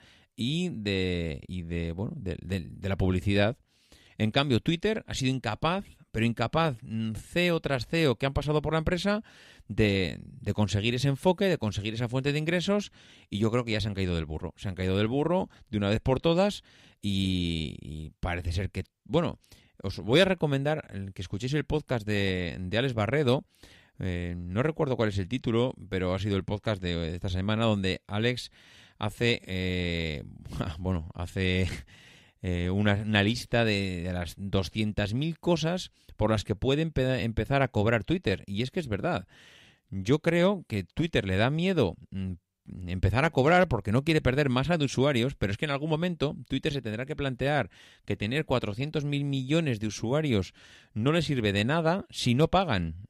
y, de, y de, bueno, de, de, de la publicidad. En cambio, Twitter ha sido incapaz pero incapaz, CEO tras CEO que han pasado por la empresa, de, de conseguir ese enfoque, de conseguir esa fuente de ingresos, y yo creo que ya se han caído del burro. Se han caído del burro de una vez por todas, y, y parece ser que, bueno, os voy a recomendar que escuchéis el podcast de, de Alex Barredo, eh, no recuerdo cuál es el título, pero ha sido el podcast de, de esta semana donde Alex hace, eh, bueno, hace... Una, una lista de, de las 200.000 cosas por las que puede empezar a cobrar Twitter. Y es que es verdad. Yo creo que Twitter le da miedo empezar a cobrar porque no quiere perder masa de usuarios, pero es que en algún momento Twitter se tendrá que plantear que tener 400.000 millones de usuarios no le sirve de nada si no pagan.